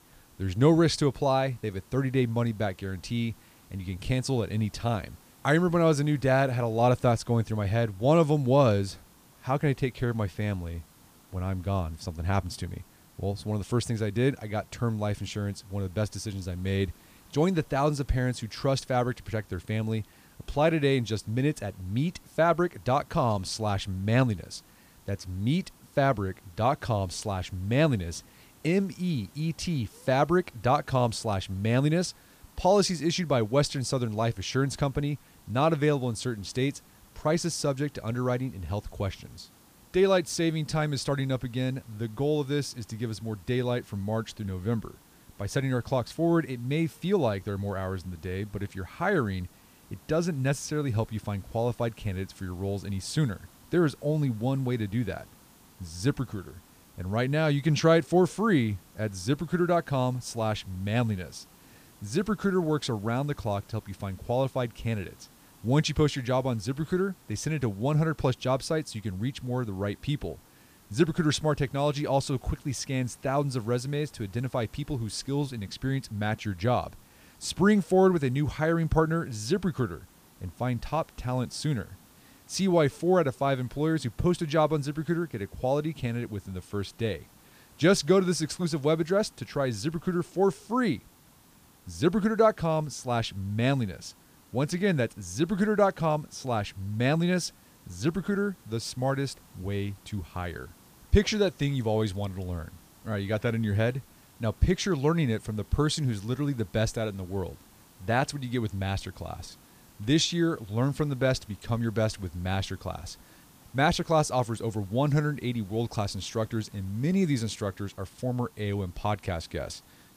There's no risk to apply. They have a 30 day money back guarantee, and you can cancel at any time. I remember when I was a new dad, I had a lot of thoughts going through my head. One of them was how can I take care of my family when I'm gone if something happens to me? Well, it's so one of the first things I did, I got term life insurance, one of the best decisions I made. Join the thousands of parents who trust fabric to protect their family. Apply today in just minutes at meatfabric.com manliness. That's meetfabric.com manliness. M-E-E-T fabric.com manliness. Policies issued by Western Southern Life Assurance Company, not available in certain states, prices subject to underwriting and health questions. Daylight saving time is starting up again. The goal of this is to give us more daylight from March through November. By setting our clocks forward, it may feel like there are more hours in the day, but if you're hiring, it doesn't necessarily help you find qualified candidates for your roles any sooner. There is only one way to do that ZipRecruiter. And right now, you can try it for free at ziprecruiter.com/slash manliness. ZipRecruiter works around the clock to help you find qualified candidates. Once you post your job on ZipRecruiter, they send it to 100 plus job sites so you can reach more of the right people. ZipRecruiter's smart technology also quickly scans thousands of resumes to identify people whose skills and experience match your job. Spring forward with a new hiring partner, ZipRecruiter, and find top talent sooner. See why four out of five employers who post a job on ZipRecruiter get a quality candidate within the first day. Just go to this exclusive web address to try ZipRecruiter for free. ZipRecruiter.com/manliness. Once again, that's ziprecruiter.com/slash/manliness. Ziprecruiter, the smartest way to hire. Picture that thing you've always wanted to learn. All right, you got that in your head. Now picture learning it from the person who's literally the best at it in the world. That's what you get with MasterClass. This year, learn from the best to become your best with MasterClass. MasterClass offers over 180 world-class instructors, and many of these instructors are former AOM podcast guests.